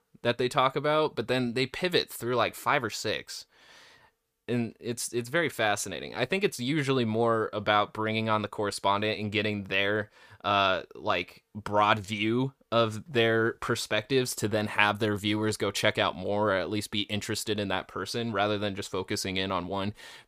that they talk about, but then they pivot through like five or six, and it's it's very fascinating. I think it's usually more about bringing on the correspondent and getting their uh like broad view of their perspectives to then have their viewers go check out more or at least be interested in that person rather than just focusing in on one